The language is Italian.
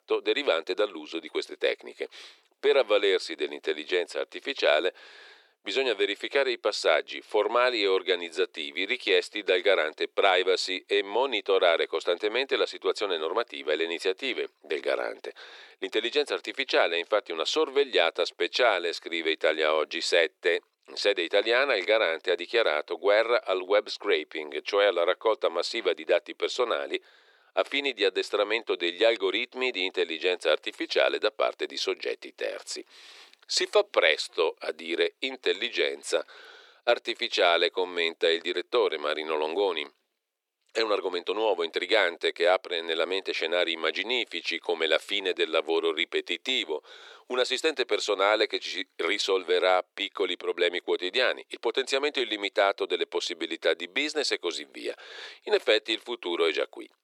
derivante dall'uso di queste tecniche. Per avvalersi dell'intelligenza artificiale, Bisogna verificare i passaggi formali e organizzativi richiesti dal garante privacy e monitorare costantemente la situazione normativa e le iniziative del garante. L'intelligenza artificiale è infatti una sorvegliata speciale, scrive Italia Oggi 7. In sede italiana, il garante ha dichiarato guerra al web scraping, cioè alla raccolta massiva di dati personali, a fini di addestramento degli algoritmi di intelligenza artificiale da parte di soggetti terzi. Si fa presto a dire intelligenza artificiale, commenta il direttore Marino Longoni. È un argomento nuovo, intrigante, che apre nella mente scenari immaginifici come la fine del lavoro ripetitivo. Un assistente personale che ci risolverà piccoli problemi quotidiani, il potenziamento illimitato delle possibilità di business e così via. In effetti il futuro è già qui.